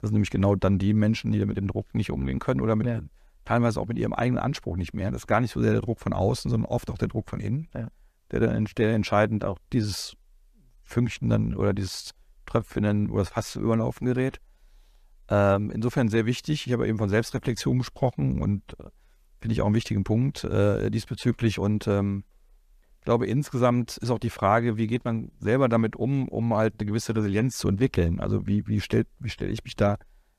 Das sind nämlich genau dann die Menschen, die mit dem Druck nicht umgehen können oder mit der, teilweise auch mit ihrem eigenen Anspruch nicht mehr. Das ist gar nicht so sehr der Druck von außen, sondern oft auch der Druck von innen, ja. der dann der entscheidend auch dieses Fünktchen dann oder dieses Tröpfchen, wo das Fass zu überlaufen gerät. Ähm, insofern sehr wichtig. Ich habe eben von Selbstreflexion gesprochen und äh, finde ich auch einen wichtigen Punkt äh, diesbezüglich und ähm, ich glaube insgesamt ist auch die Frage, wie geht man selber damit um, um halt eine gewisse Resilienz zu entwickeln. Also wie wie stelle wie stell ich mich da